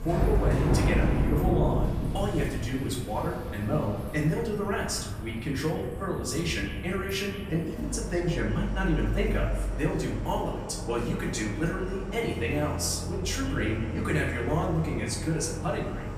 way to get a beautiful lawn. All you have to do is water and mow, and they'll do the rest: weed control, fertilization, aeration, and even some things you might not even think of. They'll do all of it, while you can do literally anything else. With True Green, you can have your lawn looking as good as a putting green.